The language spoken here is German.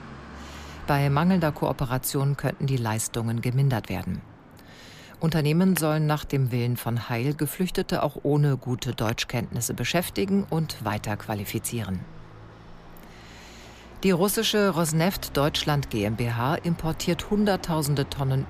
Bei mangelnder Kooperation könnten die Leistungen gemindert werden. Unternehmen sollen nach dem Willen von Heil Geflüchtete auch ohne gute Deutschkenntnisse beschäftigen und weiter qualifizieren. Die russische Rosneft Deutschland GmbH importiert Hunderttausende Tonnen